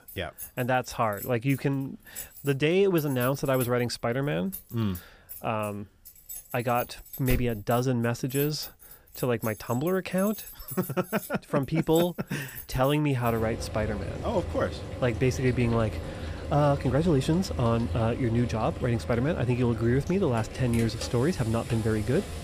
Yeah, and that's hard. Like you can, the day it was announced that I was writing Spider Man, mm. um, I got maybe a dozen messages to like my Tumblr account from people telling me how to write Spider Man. Oh, of course. Like basically being like. Uh, congratulations on uh, your new job writing Spider Man. I think you'll agree with me the last 10 years of stories have not been very good,